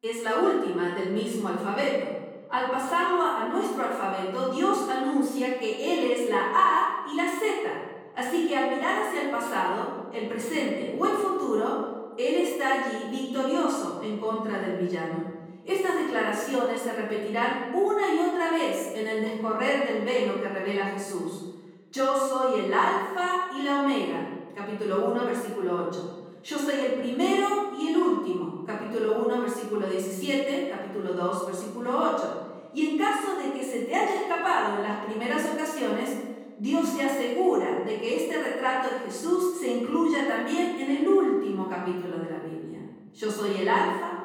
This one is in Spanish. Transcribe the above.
es la última del mismo alfabeto. Al pasarlo a nuestro alfabeto, Dios anuncia que él es la A y la Z, así que al mirar hacia el pasado, el presente o el futuro, él está allí victorioso en contra del villano. Estas declaraciones se repetirán una y otra vez en el descorrer del velo que revela Jesús. Yo soy el alfa y la omega, capítulo 1, versículo 8. Yo soy el primero y el último, capítulo 1, versículo 17, capítulo 2, versículo 8. Y en caso de que se te haya escapado en las primeras ocasiones... Dios se asegura de que este retrato de Jesús se incluya también en el último capítulo de la Biblia. Yo soy el alfa